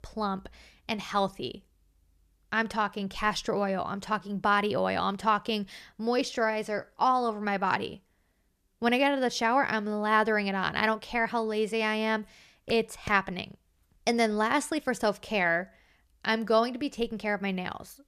plump and healthy. I'm talking castor oil. I'm talking body oil. I'm talking moisturizer all over my body. When I get out of the shower, I'm lathering it on. I don't care how lazy I am, it's happening. And then, lastly, for self care, I'm going to be taking care of my nails.